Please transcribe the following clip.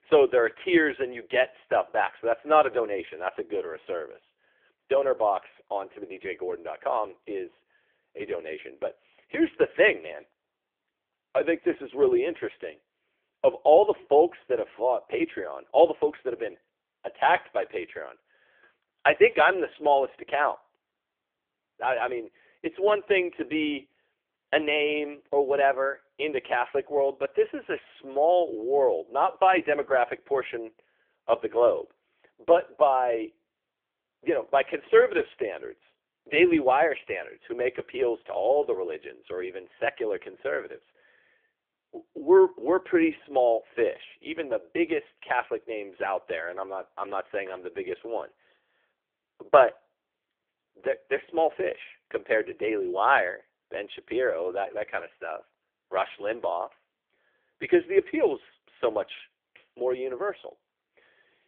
So there are tiers, and you get stuff back. So that's not a donation. That's a good or a service. Donor box on TimothyJGordon.com is a donation. But here's the thing, man. I think this is really interesting. Of all the folks that have fought Patreon, all the folks that have been attacked by patreon i think i'm the smallest account I, I mean it's one thing to be a name or whatever in the catholic world but this is a small world not by demographic portion of the globe but by you know by conservative standards daily wire standards who make appeals to all the religions or even secular conservatives we're, we're pretty small fish even the biggest catholic names out there and i'm not I'm not saying i'm the biggest one but they're, they're small fish compared to daily wire ben shapiro that, that kind of stuff rush limbaugh because the appeal is so much more universal